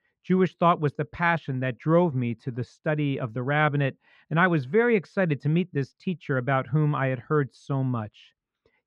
Jewish thought was the passion that drove me to the study of the rabbinate, and I was very excited to meet this teacher about whom I had heard so much.